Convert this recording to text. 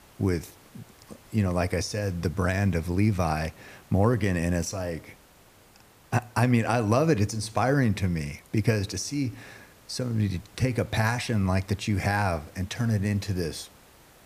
with you know like I said the brand of Levi Morgan and it's like I mean, I love it. It's inspiring to me because to see somebody to take a passion like that you have and turn it into